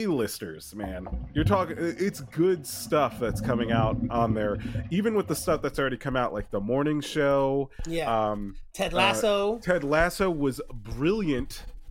man you're talking it's good stuff that's coming out on there even with the stuff that's already come out like the morning show yeah um, ted lasso uh, ted lasso was brilliant